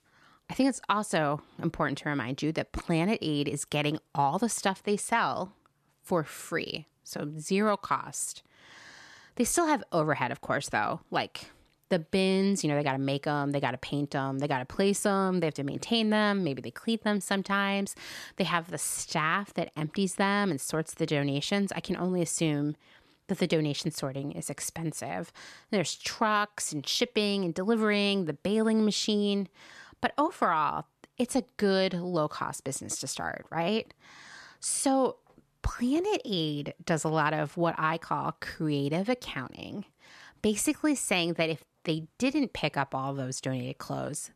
I think it's also important to remind you that Planet Aid is getting all the stuff they sell for free, so zero cost. They still have overhead, of course, though. Like the bins, you know, they gotta make them, they gotta paint them, they gotta place them, they have to maintain them, maybe they clean them sometimes. They have the staff that empties them and sorts the donations. I can only assume that the donation sorting is expensive. There's trucks and shipping and delivering, the bailing machine, but overall, it's a good low-cost business to start, right? So Planet Aid does a lot of what I call creative accounting, basically saying that if they didn't pick up all those donated clothes,